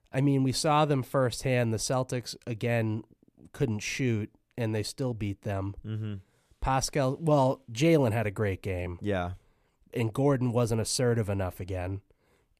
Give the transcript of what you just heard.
I mean, we saw them firsthand. The Celtics, again, couldn't shoot and they still beat them. Mm-hmm. Pascal, well, Jalen had a great game. Yeah. And Gordon wasn't assertive enough again,